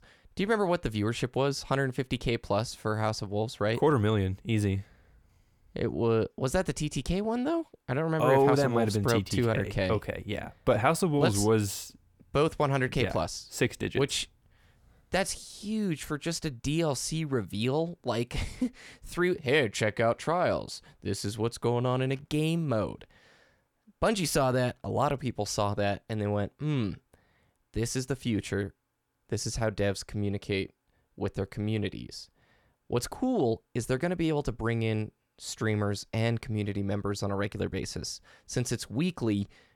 Do you remember what the viewership was? 150K plus for House of Wolves, right? Quarter million. Easy. It was, was that the TTK one though? I don't remember oh, if House of that Wolves might have been broke TTK. 200K. Okay, yeah. But House of Wolves Let's, was both 100K yeah, plus six digits, which that's huge for just a DLC reveal. Like, through, hey, check out Trials. This is what's going on in a game mode. Bungie saw that. A lot of people saw that and they went, hmm, this is the future. This is how devs communicate with their communities. What's cool is they're going to be able to bring in. Streamers and community members on a regular basis. Since it's weekly,